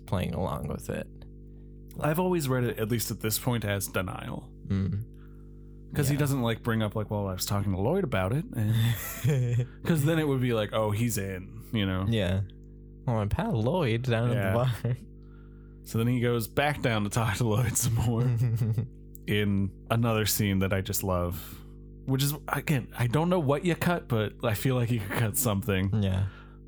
playing along with it. Like- I've always read it, at least at this point, as denial. Mm. Because yeah. he doesn't like bring up, like, well, I was talking to Lloyd about it. Because and... then it would be like, oh, he's in, you know? Yeah. Oh, and Pat Lloyd down yeah. at the bar. So then he goes back down to talk to Lloyd some more in another scene that I just love, which is, again, I don't know what you cut, but I feel like you could cut something. Yeah.